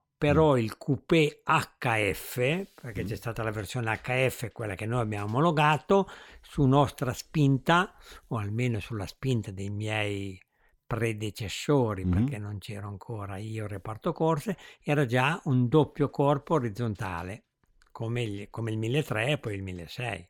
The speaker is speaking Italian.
però mm. il coupé HF, perché mm. c'è stata la versione HF, quella che noi abbiamo omologato su nostra spinta o almeno sulla spinta dei miei predecessori mm-hmm. perché non c'ero ancora io il reparto corse, era già un doppio corpo orizzontale, come il, come il 1003 e poi il 1006.